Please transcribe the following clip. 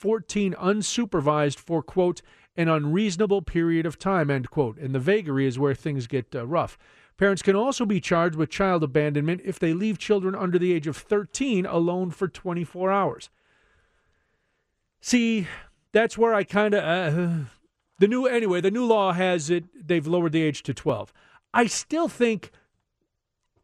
unsupervised for quote an unreasonable period of time end quote, and the vagary is where things get uh, rough parents can also be charged with child abandonment if they leave children under the age of 13 alone for 24 hours. See, that's where I kind of uh, the new anyway, the new law has it they've lowered the age to 12. I still think